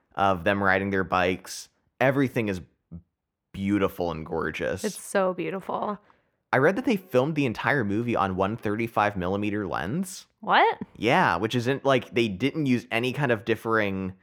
of them riding their bikes, everything is beautiful and gorgeous. It's so beautiful. I read that they filmed the entire movie on 135 millimeter lens. What? Yeah, which isn't like they didn't use any kind of differing